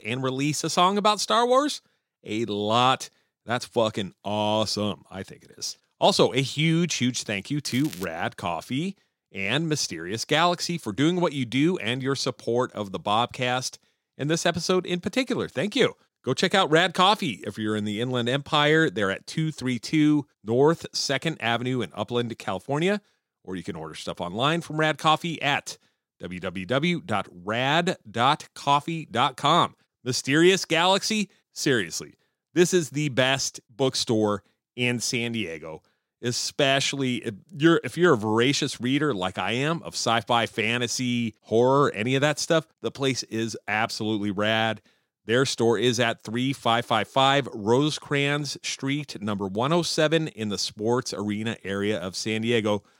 and release a song about Star Wars? A lot. That's fucking awesome. I think it is. Also, a huge, huge thank you to Rad Coffee and Mysterious Galaxy for doing what you do and your support of the Bobcast in this episode in particular. Thank you. Go check out Rad Coffee if you're in the Inland Empire. They're at 232 North 2nd Avenue in Upland, California, or you can order stuff online from Rad Coffee at www.rad.coffee.com. Mysterious Galaxy, seriously. This is the best bookstore in San Diego, especially if you're if you're a voracious reader like I am of sci-fi, fantasy, horror, any of that stuff. The place is absolutely rad. Their store is at 3555 Rosecrans Street, number 107, in the Sports Arena area of San Diego.